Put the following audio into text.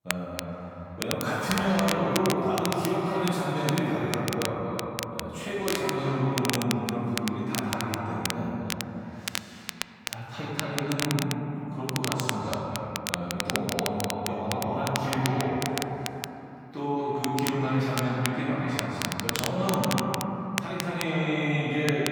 왜냐하면 같은 영화를 봐도 다들 기억하는 장면들이 다르더라고요. 에, 최고의 장면으로 뽑는 그런 부분들이 다 다르기 때문에 타, 타이타닉은 그럴 것 같습니다. 예, 또 어느 영화가 워낙 길고 또그 기억나는 장면들이 꽤 많지 않습니까? 저는 타이타닉의